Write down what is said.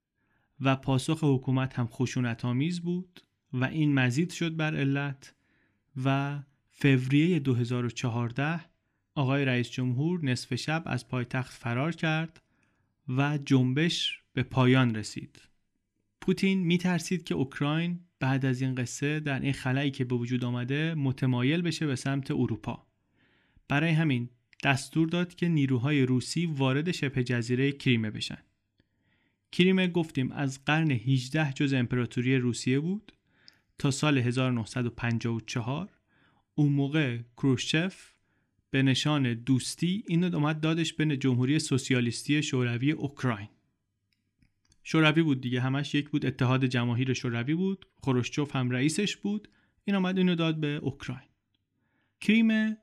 و پاسخ حکومت هم خشونت بود و این مزید شد بر علت و فوریه 2014 آقای رئیس جمهور نصف شب از پایتخت فرار کرد و جنبش به پایان رسید. پوتین می ترسید که اوکراین بعد از این قصه در این خلایی که به وجود آمده متمایل بشه به سمت اروپا. برای همین دستور داد که نیروهای روسی وارد شبه جزیره کریمه بشن. کریمه گفتیم از قرن 18 جز امپراتوری روسیه بود تا سال 1954 اون موقع کروشچف به نشان دوستی این رو دادش به جمهوری سوسیالیستی شوروی اوکراین. شوروی بود دیگه همش یک بود اتحاد جماهیر شوروی بود خروشچوف هم رئیسش بود این آمد اینو داد به اوکراین کریمه